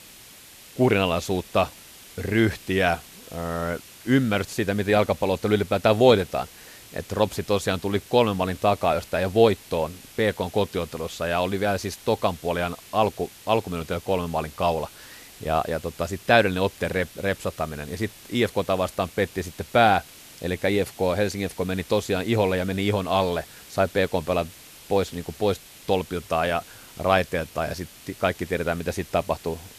kurinalaisuutta ryhtiä, ymmärrystä siitä, miten jalkapalloa ylipäätään voitetaan. Et Ropsi tosiaan tuli kolmen maalin jostain ja voittoon PK-kotiotelossa ja oli vielä siis Tokan puolen alku, alkuminutilla kolmen maalin kaula ja, ja tota, sit täydellinen otteen rep, repsataminen. Ja sitten IFK vastaan petti sitten pää, eli IFK, Helsingin IFK meni tosiaan iholle ja meni ihon alle, sai PK pelaa pois, niin pois, tolpiltaan pois tolpilta ja raiteelta ja sitten kaikki tiedetään, mitä sitten tapahtuu.